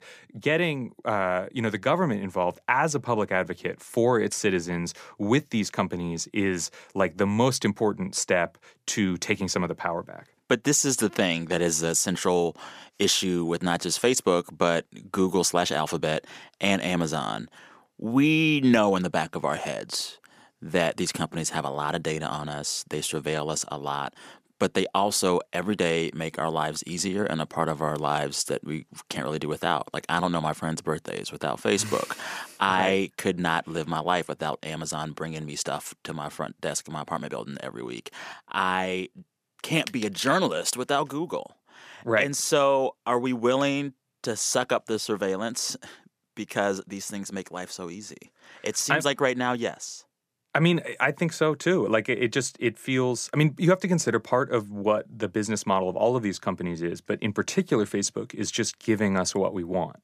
getting uh, you know the government involved as a public advocate for its citizens with these companies is like the most important step to taking. Some some of the power back, but this is the thing that is a central issue with not just Facebook, but Google slash Alphabet and Amazon. We know in the back of our heads that these companies have a lot of data on us. They surveil us a lot, but they also every day make our lives easier and a part of our lives that we can't really do without. Like I don't know my friend's birthdays without Facebook. right. I could not live my life without Amazon bringing me stuff to my front desk in my apartment building every week. I can't be a journalist without Google. Right. And so are we willing to suck up the surveillance because these things make life so easy. It seems I'm- like right now yes. I mean, I think so too. Like it just it feels. I mean, you have to consider part of what the business model of all of these companies is, but in particular, Facebook is just giving us what we want.